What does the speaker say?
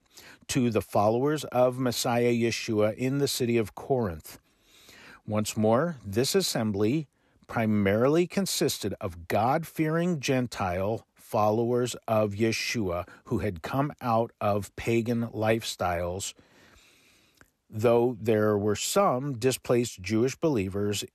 to the followers of Messiah Yeshua in the city of Corinth. Once more, this assembly primarily consisted of god-fearing gentile Followers of Yeshua, who had come out of pagan lifestyles, though there were some displaced Jewish believers